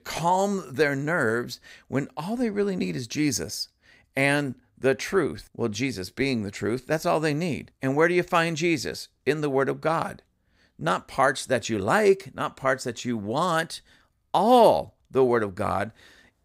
calm their nerves when all they really need is Jesus and the truth. Well, Jesus being the truth, that's all they need. And where do you find Jesus? In the Word of God. Not parts that you like, not parts that you want, all the Word of God,